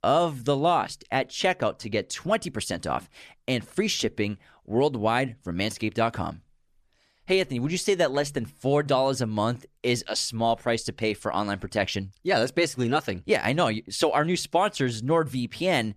of the lost at checkout to get 20% off and free shipping worldwide from manscaped.com Hey, Anthony, would you say that less than $4 a month is a small price to pay for online protection? Yeah, that's basically nothing. Yeah, I know. So, our new sponsors, NordVPN,